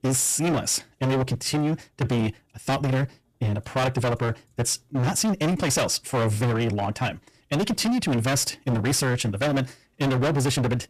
is seamless, and they will continue to be a thought leader. And a product developer that's not seen any place else for a very long time. And they continue to invest in the research and development, and they're well positioned to b-